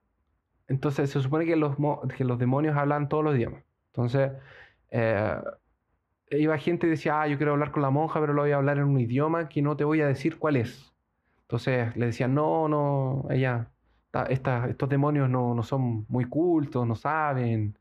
Entonces se supone que los, que los demonios hablan todos los idiomas. Entonces. Eh, iba gente que decía, ah, yo quiero hablar con la monja, pero lo voy a hablar en un idioma que no te voy a decir cuál es. Entonces le decían, no, no, ella, esta, estos demonios no, no son muy cultos, no saben